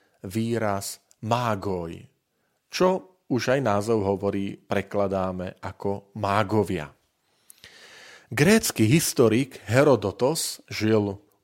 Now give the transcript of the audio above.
výraz mágoj, čo už aj názov hovorí, prekladáme ako mágovia. Grécky historik Herodotos žil